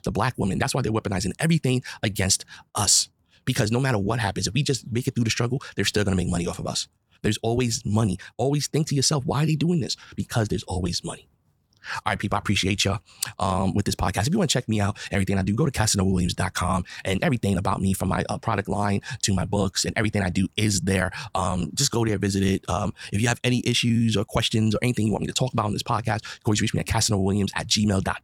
the black woman. That's why they're weaponizing everything against us. Because no matter what happens, if we just make it through the struggle, they're still going to make money off of us. There's always money. Always think to yourself, why are they doing this? Because there's always money. All right, people, I appreciate y'all. Um, with this podcast. If you want to check me out, everything I do, go to castanovawilliams.com and everything about me from my uh, product line to my books and everything I do is there. Um, just go there, visit it. Um, if you have any issues or questions or anything you want me to talk about on this podcast, of course, reach me at castanowilliams at